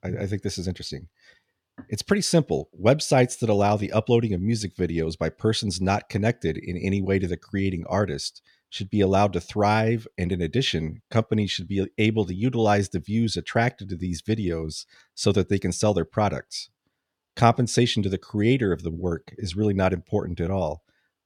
I, I think this is interesting. It's pretty simple. Websites that allow the uploading of music videos by persons not connected in any way to the creating artist should be allowed to thrive. And in addition, companies should be able to utilize the views attracted to these videos so that they can sell their products. Compensation to the creator of the work is really not important at all.